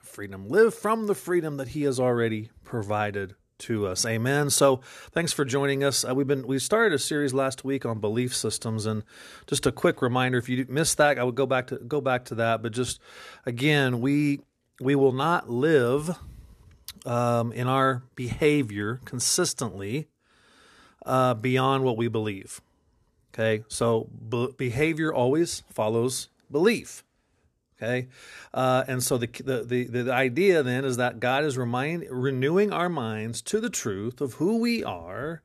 freedom live from the freedom that he has already provided to us amen so thanks for joining us uh, we've been we started a series last week on belief systems and just a quick reminder if you missed that i would go back to go back to that but just again we we will not live um, in our behavior consistently uh, beyond what we believe, okay. So b- behavior always follows belief, okay. Uh And so the the the, the idea then is that God is remind, renewing our minds to the truth of who we are,